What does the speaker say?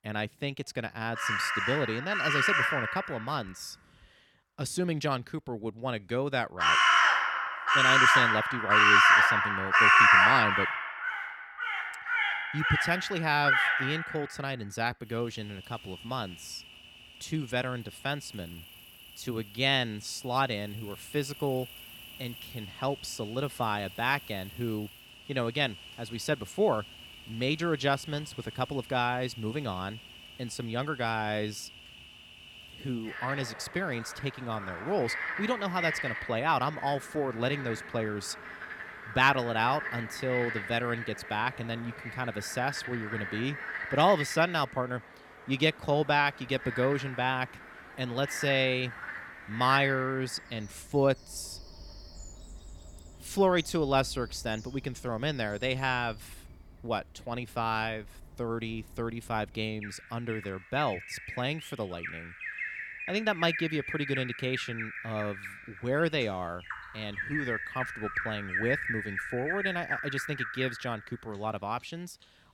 And I think it's going to add some stability. And then as I said before in a couple of months, assuming John Cooper would want to go that route, and I understand lefty righty is, is something they'll, they'll keep in mind, but you potentially have Ian Cole tonight and Zach Bogosian in a couple of months, two veteran defensemen to again slot in who are physical and can help solidify a back end who, you know, again, as we said before, major adjustments with a couple of guys moving on and some younger guys. Who aren't as experienced taking on their roles. We don't know how that's going to play out. I'm all for letting those players battle it out until the veteran gets back, and then you can kind of assess where you're going to be. But all of a sudden, now, partner, you get Cole back, you get Bogosian back, and let's say Myers and Foot's flurry to a lesser extent, but we can throw them in there. They have what, 25, 30, 35 games under their belts playing for the Lightning i think that might give you a pretty good indication of where they are and who they're comfortable playing with moving forward and i, I just think it gives john cooper a lot of options